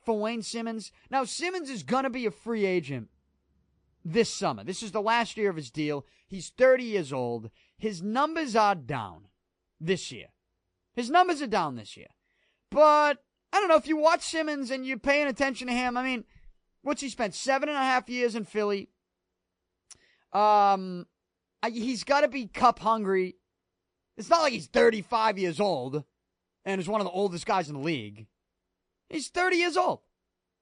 for Wayne Simmons? Now Simmons is going to be a free agent this summer. This is the last year of his deal. He's 30 years old. His numbers are down this year. His numbers are down this year. But I don't know if you watch Simmons and you're paying attention to him. I mean, what's he spent seven and a half years in Philly? Um, I, he's got to be cup hungry. It's not like he's 35 years old and is one of the oldest guys in the league. He's 30 years old.